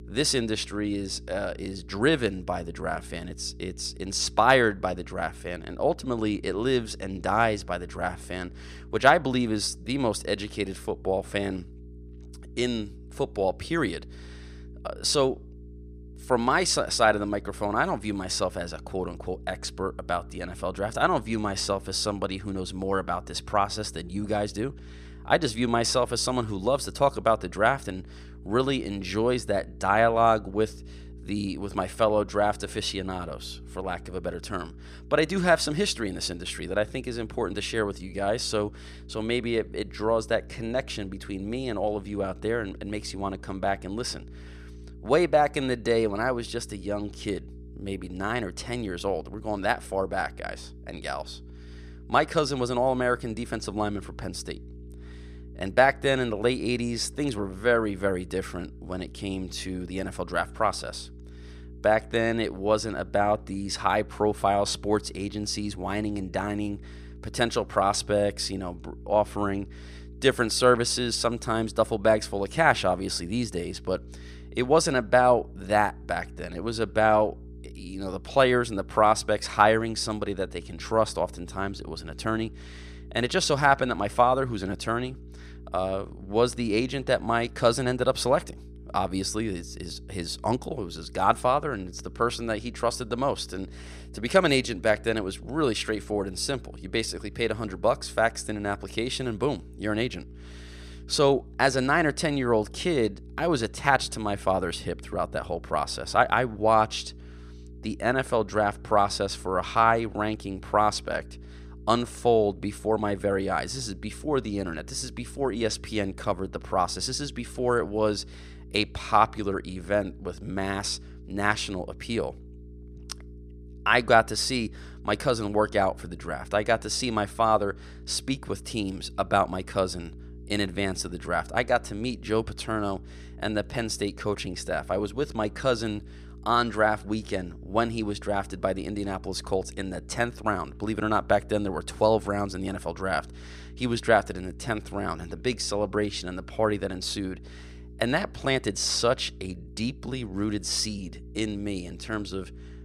this industry is uh, is driven by the draft fan it's it's inspired by the draft fan and ultimately it lives and dies by the draft fan which i believe is the most educated football fan in football period uh, so from my side of the microphone i don't view myself as a quote unquote expert about the nfl draft i don't view myself as somebody who knows more about this process than you guys do i just view myself as someone who loves to talk about the draft and Really enjoys that dialogue with, the, with my fellow draft aficionados, for lack of a better term. But I do have some history in this industry that I think is important to share with you guys. So, so maybe it, it draws that connection between me and all of you out there and, and makes you want to come back and listen. Way back in the day, when I was just a young kid, maybe nine or 10 years old, we're going that far back, guys and gals. My cousin was an all American defensive lineman for Penn State. And back then in the late 80s, things were very very different when it came to the NFL draft process. Back then it wasn't about these high profile sports agencies whining and dining potential prospects, you know, offering different services, sometimes duffel bags full of cash obviously these days, but it wasn't about that back then. It was about you know, the players and the prospects hiring somebody that they can trust. Oftentimes it was an attorney and it just so happened that my father who's an attorney uh, was the agent that my cousin ended up selecting obviously it's his, his uncle it was his godfather and it's the person that he trusted the most and to become an agent back then it was really straightforward and simple you basically paid 100 bucks faxed in an application and boom you're an agent so as a 9 or 10 year old kid i was attached to my father's hip throughout that whole process i, I watched the nfl draft process for a high ranking prospect Unfold before my very eyes. This is before the internet. This is before ESPN covered the process. This is before it was a popular event with mass national appeal. I got to see my cousin work out for the draft. I got to see my father speak with teams about my cousin in advance of the draft. I got to meet Joe Paterno and the Penn State coaching staff. I was with my cousin. On draft weekend, when he was drafted by the Indianapolis Colts in the 10th round. Believe it or not, back then there were 12 rounds in the NFL draft. He was drafted in the 10th round, and the big celebration and the party that ensued. And that planted such a deeply rooted seed in me in terms of